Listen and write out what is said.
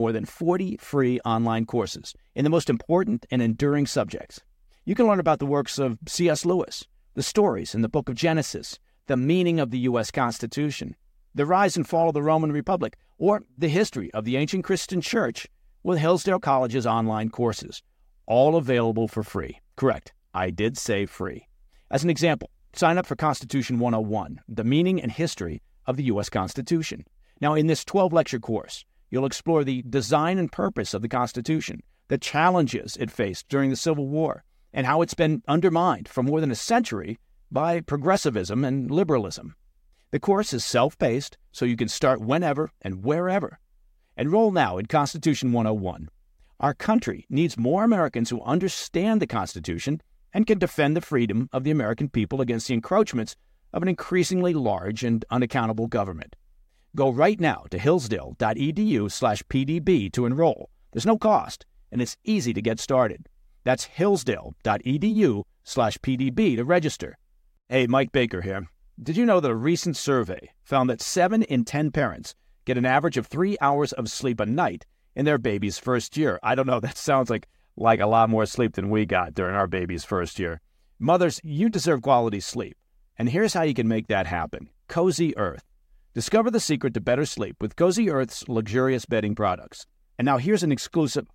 than 40 free online courses in the most important and enduring subjects. You can learn about the works of C.S. Lewis, the stories in the book of Genesis, the meaning of the U.S. Constitution, the rise and fall of the Roman Republic, or the history of the ancient Christian Church with Hillsdale College's online courses, all available for free. Correct, I did say free. As an example, Sign up for Constitution 101, the meaning and history of the U.S. Constitution. Now, in this 12 lecture course, you'll explore the design and purpose of the Constitution, the challenges it faced during the Civil War, and how it's been undermined for more than a century by progressivism and liberalism. The course is self paced, so you can start whenever and wherever. Enroll now in Constitution 101. Our country needs more Americans who understand the Constitution. And can defend the freedom of the American people against the encroachments of an increasingly large and unaccountable government. Go right now to hillsdale.edu/slash PDB to enroll. There's no cost, and it's easy to get started. That's hillsdale.edu/slash PDB to register. Hey, Mike Baker here. Did you know that a recent survey found that seven in ten parents get an average of three hours of sleep a night in their baby's first year? I don't know, that sounds like like a lot more sleep than we got during our baby's first year. Mothers, you deserve quality sleep. And here's how you can make that happen. Cozy Earth. Discover the secret to better sleep with Cozy Earth's luxurious bedding products. And now here's an exclusive